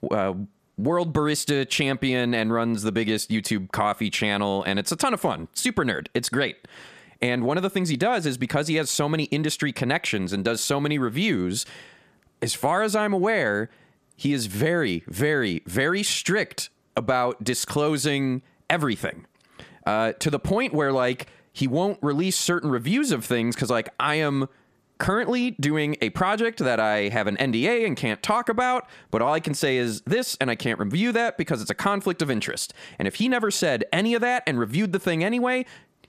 uh, world barista champion, and runs the biggest YouTube coffee channel. And it's a ton of fun. Super nerd. It's great. And one of the things he does is because he has so many industry connections and does so many reviews, as far as I'm aware, he is very, very, very strict about disclosing everything. Uh, to the point where, like, he won't release certain reviews of things because, like, I am currently doing a project that I have an NDA and can't talk about, but all I can say is this, and I can't review that because it's a conflict of interest. And if he never said any of that and reviewed the thing anyway,